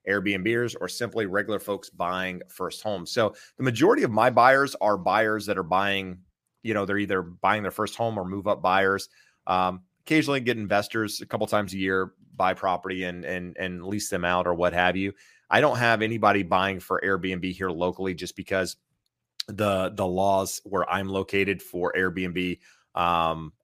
Airbnb's or simply regular folks buying first homes? So the majority of my buyers are buyers that are buying, you know, they're either buying their first home or move up buyers. Um, Occasionally get investors a couple times a year buy property and and and lease them out or what have you. I don't have anybody buying for Airbnb here locally just because the the laws where I'm located for Airbnb um